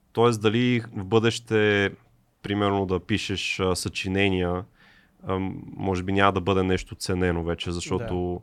Тоест дали в бъдеще примерно да пишеш съчинения може би няма да бъде нещо ценено вече защото.